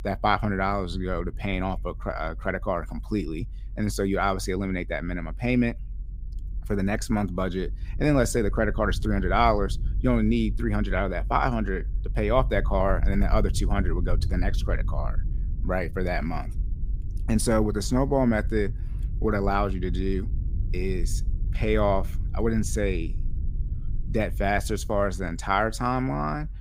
That five hundred dollars you to paying off a, cr- a credit card completely, and so you obviously eliminate that minimum payment for the next month budget. And then let's say the credit card is $300. You only need 300 out of that 500 to pay off that car. And then the other 200 will go to the next credit card, right, for that month. And so with the snowball method, what it allows you to do is pay off, I wouldn't say debt faster as far as the entire timeline,